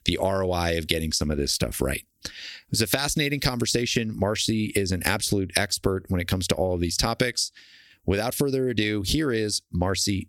the ROI of getting some of this stuff right. It was a fascinating conversation. Marcy is an absolute expert when it comes to all of these topics. Without further ado, here is Marcy